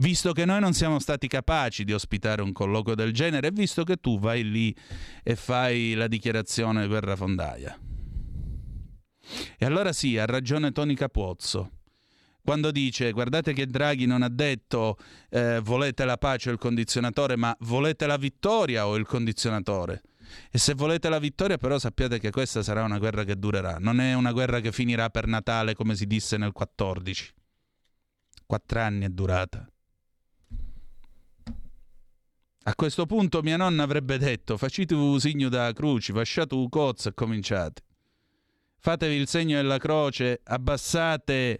Visto che noi non siamo stati capaci di ospitare un colloquio del genere e visto che tu vai lì e fai la dichiarazione per la fondaglia. E allora sì, ha ragione Tony Capuzzo. Quando dice guardate che Draghi non ha detto eh, volete la pace o il condizionatore, ma volete la vittoria o il condizionatore. E se volete la vittoria, però sappiate che questa sarà una guerra che durerà, non è una guerra che finirà per Natale come si disse nel 14. 4 anni è durata. A questo punto mia nonna avrebbe detto facite un segno da croci, fasciatu coz e cominciate. Fatevi il segno della croce, abbassate